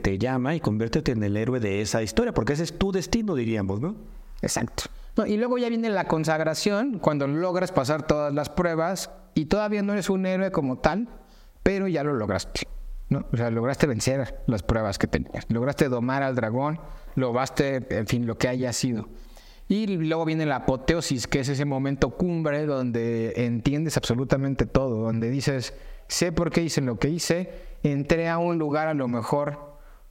te llama y conviértete en el héroe de esa historia, porque ese es tu destino, diríamos, ¿no? Exacto. No, y luego ya viene la consagración, cuando logras pasar todas las pruebas, y todavía no eres un héroe como tal. Pero ya lo lograste, ¿no? O sea, lograste vencer las pruebas que tenías, lograste domar al dragón, lo baste, en fin, lo que haya sido. Y luego viene la apoteosis, que es ese momento cumbre donde entiendes absolutamente todo, donde dices, sé por qué hice lo que hice, entré a un lugar a lo mejor